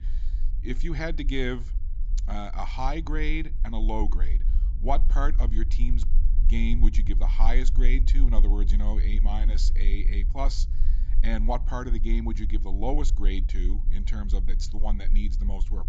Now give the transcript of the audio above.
if you had to give uh, a high grade and a low grade what part of your team's game would you give the highest grade to in other words you know a minus a a plus and what part of the game would you give the lowest grade to in terms of it's the one that needs the most work